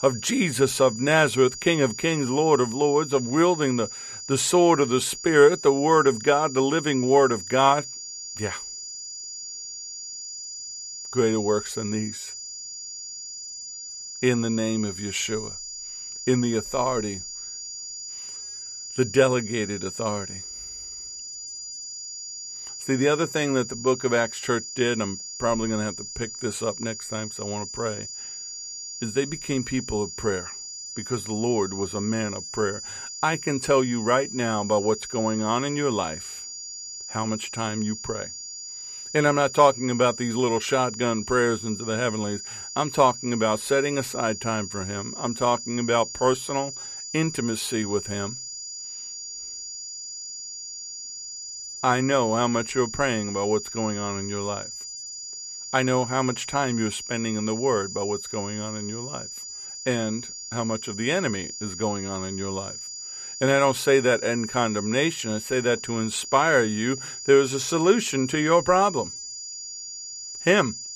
of Jesus of Nazareth, king of kings, Lord of lords, of wielding the the sword of the spirit, the word of God, the living Word of God yeah. Greater works than these in the name of Yeshua, in the authority, the delegated authority. See, the other thing that the book of Acts Church did, and I'm probably going to have to pick this up next time because I want to pray, is they became people of prayer because the Lord was a man of prayer. I can tell you right now by what's going on in your life, how much time you pray. And I'm not talking about these little shotgun prayers into the heavenlies. I'm talking about setting aside time for Him. I'm talking about personal intimacy with Him. I know how much you're praying about what's going on in your life. I know how much time you're spending in the Word about what's going on in your life and how much of the enemy is going on in your life. And I don't say that in condemnation. I say that to inspire you. There is a solution to your problem. Him.